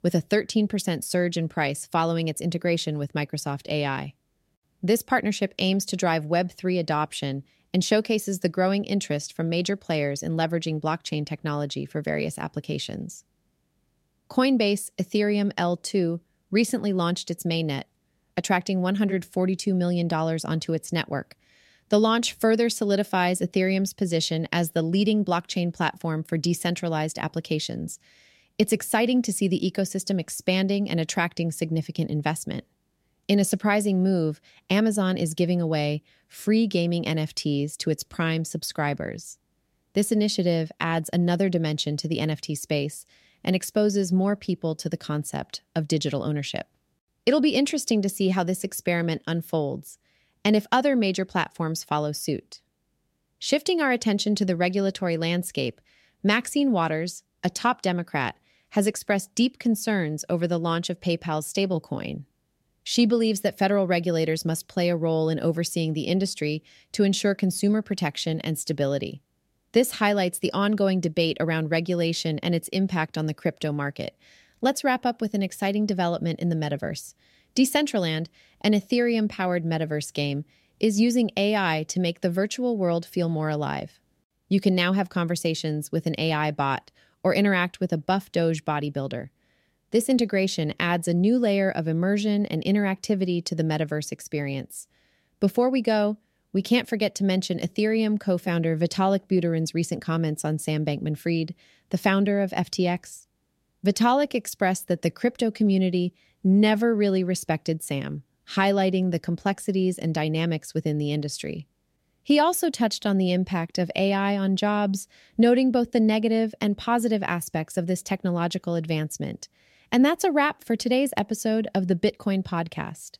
with a 13% surge in price following its integration with Microsoft AI. This partnership aims to drive Web3 adoption and showcases the growing interest from major players in leveraging blockchain technology for various applications. Coinbase Ethereum L2 recently launched its mainnet, attracting $142 million onto its network. The launch further solidifies Ethereum's position as the leading blockchain platform for decentralized applications. It's exciting to see the ecosystem expanding and attracting significant investment. In a surprising move, Amazon is giving away free gaming NFTs to its prime subscribers. This initiative adds another dimension to the NFT space and exposes more people to the concept of digital ownership. It'll be interesting to see how this experiment unfolds. And if other major platforms follow suit. Shifting our attention to the regulatory landscape, Maxine Waters, a top Democrat, has expressed deep concerns over the launch of PayPal's stablecoin. She believes that federal regulators must play a role in overseeing the industry to ensure consumer protection and stability. This highlights the ongoing debate around regulation and its impact on the crypto market. Let's wrap up with an exciting development in the metaverse. Decentraland, an Ethereum powered metaverse game, is using AI to make the virtual world feel more alive. You can now have conversations with an AI bot or interact with a buff Doge bodybuilder. This integration adds a new layer of immersion and interactivity to the metaverse experience. Before we go, we can't forget to mention Ethereum co founder Vitalik Buterin's recent comments on Sam Bankman Fried, the founder of FTX. Vitalik expressed that the crypto community never really respected Sam, highlighting the complexities and dynamics within the industry. He also touched on the impact of AI on jobs, noting both the negative and positive aspects of this technological advancement. And that's a wrap for today's episode of the Bitcoin Podcast.